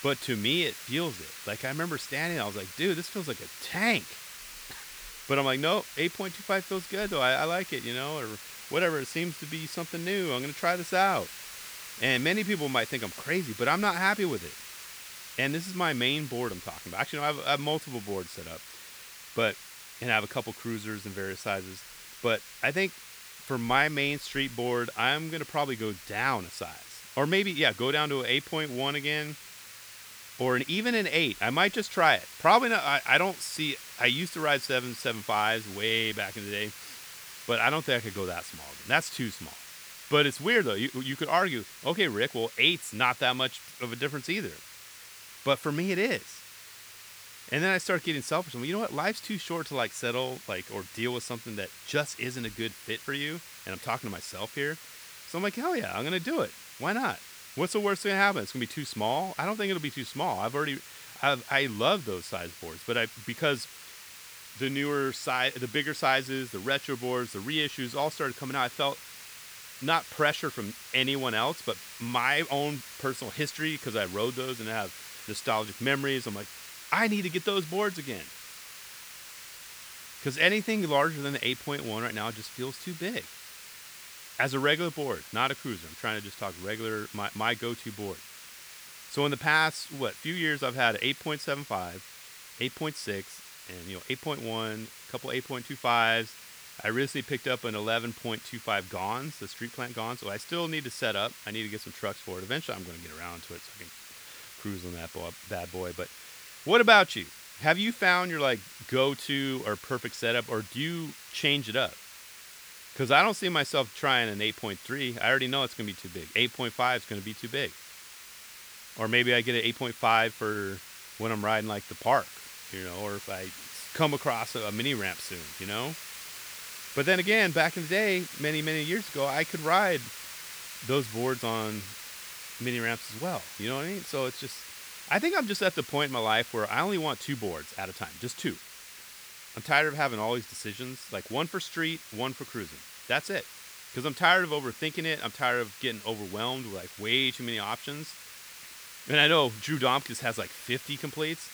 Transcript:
but to me, it feels it. Like I remember standing, I was like, dude, this feels like a tank, but I'm like, no, eight point two five feels good though. I, I like it, you know, or whatever. It seems to be something new. I'm gonna try this out, and many people might think I'm crazy, but I'm not happy with it. And this is my main board I'm talking about. Actually, no, I, have, I have multiple boards set up, but and I have a couple cruisers in various sizes. But I think for my main street board, I'm going to probably go down a size. Or maybe, yeah, go down to an 8.1 again, or an, even an 8. I might just try it. Probably not. I, I don't see. I used to ride seven seven fives way back in the day, but I don't think I could go that small again. That's too small. But it's weird, though. You, you could argue, okay, Rick, well, 8's not that much of a difference either but for me it is and then i start getting selfish i'm like you know what life's too short to like settle like or deal with something that just isn't a good fit for you and i'm talking to myself here so i'm like hell yeah i'm gonna do it why not what's the worst that's gonna happen it's gonna be too small i don't think it'll be too small i've already I've, i love those size boards but i because the newer size the bigger sizes the retro boards the reissues all started coming out i felt not pressure from anyone else, but my own personal history because I rode those and I have nostalgic memories. I'm like, I need to get those boards again. Because anything larger than the 8.1 right now just feels too big. As a regular board, not a cruiser. I'm trying to just talk regular, my, my go-to board. So in the past, what few years I've had 8.75, 8.6, and you know, 8.1, a couple 8.25s. I recently picked up an 11.25 GONS, the street plant GONS. So I still need to set up. I need to get some trucks for it. Eventually, I'm going to get around to it so I can cruise on that bo- bad boy. But what about you? Have you found your like go to or perfect setup or do you change it up? Because I don't see myself trying an 8.3. I already know it's going to be too big. 8.5 is going to be too big. Or maybe I get an 8.5 for when I'm riding like the park, you know, or if I come across a, a mini ramp soon, you know? But then again, back in the day, many, many years ago, I could ride those boards on mini ramps as well. You know what I mean? So it's just, I think I'm just at the point in my life where I only want two boards at a time, just two. I'm tired of having all these decisions, like one for street, one for cruising. That's it. Cause I'm tired of overthinking it. I'm tired of getting overwhelmed with like way too many options. And I know Drew Dompkins has like 50 completes.